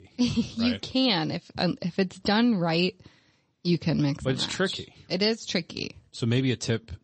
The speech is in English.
you can if um, if it's done right, you can mix. But it's match. tricky. It is tricky. So maybe a tip